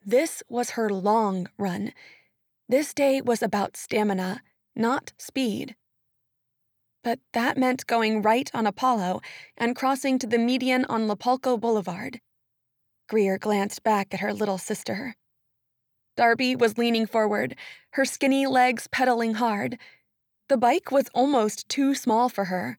this was her long run this day was about stamina not speed but that meant going right on apollo and crossing to the median on lapalco boulevard greer glanced back at her little sister darby was leaning forward her skinny legs pedaling hard the bike was almost too small for her